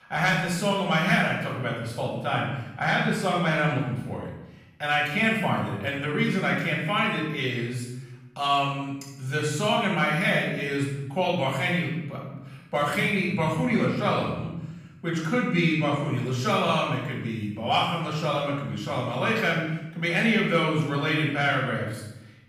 I had this song in my head. I talk about this all the time. I had this song in my head, I'm looking for it, and I can't find it. And the reason I can't find it is, um, the song in my head is called Barcheni Barcheni which could be La Shalom it could be Bawachim Shalom it could be Shalom Aleichem, could be any of those related paragraphs.